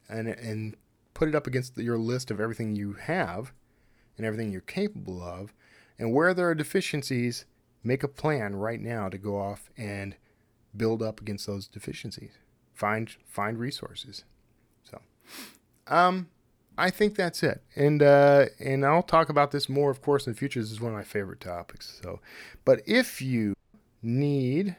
and and put it up against the, your list of everything you have and everything you're capable of and where there are deficiencies make a plan right now to go off and build up against those deficiencies find find resources so um I think that's it. And uh, and I'll talk about this more, of course, in the future. This is one of my favorite topics. So, But if you need